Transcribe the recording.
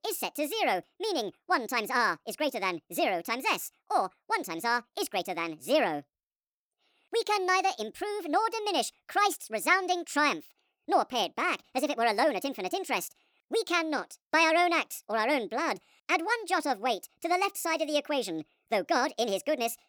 is set to 0, meaning 1 times r is greater than 0 times s, or 1 times r is greater than 0. We can neither improve nor diminish Christ's resounding triumph, nor pay it back as if it were alone at infinite interest. We cannot, by our own acts or our own blood, add one jot of weight to the left side of the equation, though God, in His goodness,